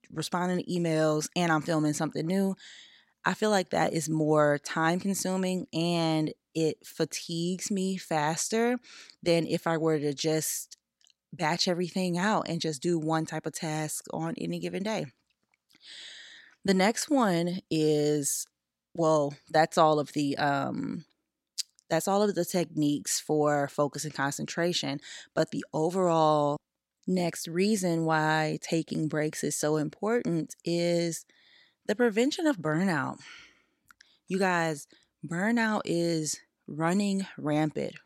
responding to emails and I'm filming something new. I feel like that is more time consuming and it fatigues me faster than if I were to just batch everything out and just do one type of task on any given day. The next one is well, that's all of the um that's all of the techniques for focus and concentration, but the overall Next reason why taking breaks is so important is the prevention of burnout. You guys, burnout is running rampant